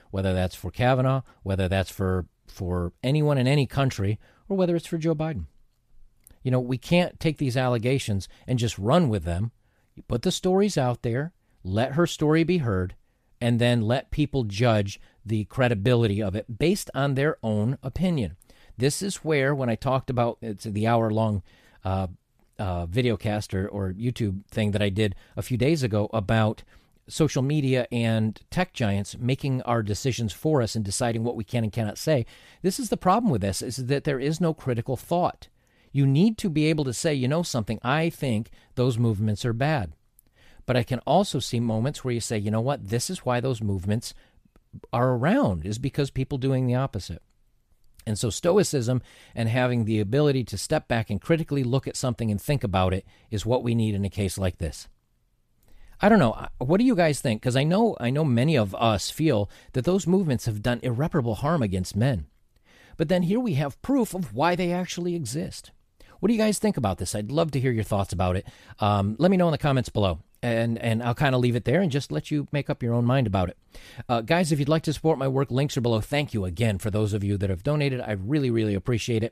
whether that's for Kavanaugh, whether that's for, for anyone in any country, or whether it's for Joe Biden. You know, we can't take these allegations and just run with them. You put the stories out there, let her story be heard and then let people judge the credibility of it based on their own opinion this is where when i talked about it's the hour long uh, uh, videocaster or, or youtube thing that i did a few days ago about social media and tech giants making our decisions for us and deciding what we can and cannot say this is the problem with this is that there is no critical thought you need to be able to say you know something i think those movements are bad but i can also see moments where you say you know what this is why those movements are around is because people doing the opposite and so stoicism and having the ability to step back and critically look at something and think about it is what we need in a case like this i don't know what do you guys think because i know i know many of us feel that those movements have done irreparable harm against men but then here we have proof of why they actually exist what do you guys think about this? I'd love to hear your thoughts about it. Um, let me know in the comments below, and and I'll kind of leave it there and just let you make up your own mind about it, uh, guys. If you'd like to support my work, links are below. Thank you again for those of you that have donated. I really really appreciate